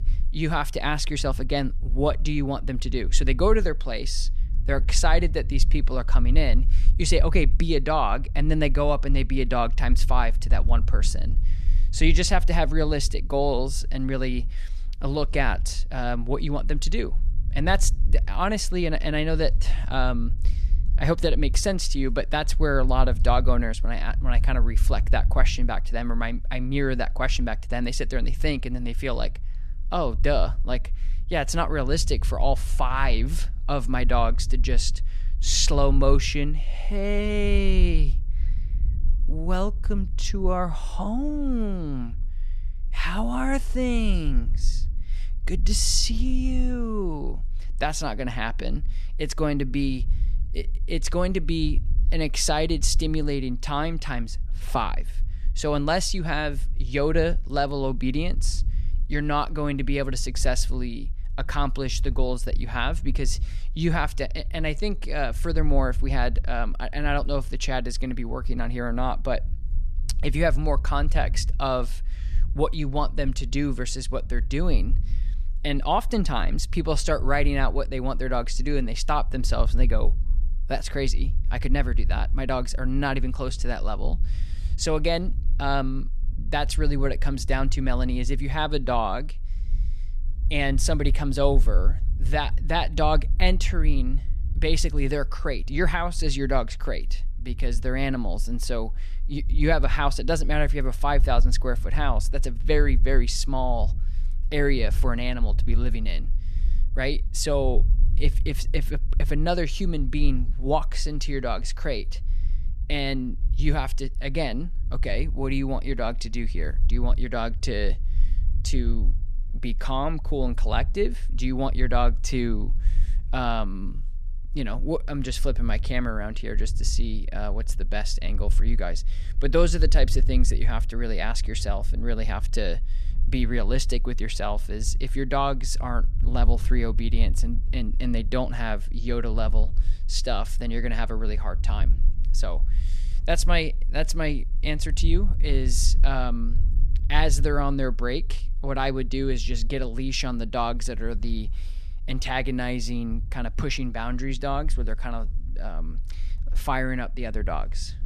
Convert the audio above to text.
you have to ask yourself again, what do you want them to do? So, they go to their place, they're excited that these people are coming in. You say, okay, be a dog. And then they go up and they be a dog times five to that one person. So, you just have to have realistic goals and really a look at um, what you want them to do. And that's honestly, and, and I know that. Um, I hope that it makes sense to you, but that's where a lot of dog owners when I when I kind of reflect that question back to them or my I mirror that question back to them, they sit there and they think and then they feel like, "Oh, duh. Like, yeah, it's not realistic for all 5 of my dogs to just slow motion hey. Welcome to our home. How are things? Good to see you." That's not going to happen. It's going to be it's going to be an excited, stimulating time times five. So, unless you have Yoda level obedience, you're not going to be able to successfully accomplish the goals that you have because you have to. And I think, uh, furthermore, if we had, um, and I don't know if the chat is going to be working on here or not, but if you have more context of what you want them to do versus what they're doing, and oftentimes people start writing out what they want their dogs to do and they stop themselves and they go, that's crazy i could never do that my dogs are not even close to that level so again um, that's really what it comes down to melanie is if you have a dog and somebody comes over that that dog entering basically their crate your house is your dog's crate because they're animals and so you, you have a house it doesn't matter if you have a 5000 square foot house that's a very very small area for an animal to be living in right so if, if if if another human being walks into your dog's crate and you have to again okay what do you want your dog to do here do you want your dog to to be calm cool and collective do you want your dog to um you know i'm just flipping my camera around here just to see uh, what's the best angle for you guys but those are the types of things that you have to really ask yourself and really have to be realistic with yourself is if your dogs aren't level three obedience and, and, and they don't have yoda level stuff then you're going to have a really hard time so that's my, that's my answer to you is um, as they're on their break what i would do is just get a leash on the dogs that are the Antagonizing, kind of pushing boundaries dogs where they're kind of um, firing up the other dogs.